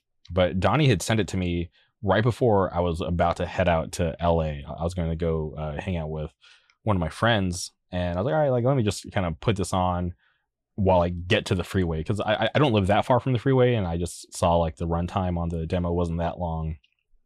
But Donnie had sent it to me right before I was about to head out to L.A. I was going to go uh, hang out with one of my friends. And I was like, all right, like, let me just kind of put this on. While I get to the freeway, because I, I don't live that far from the freeway, and I just saw like the runtime on the demo wasn't that long,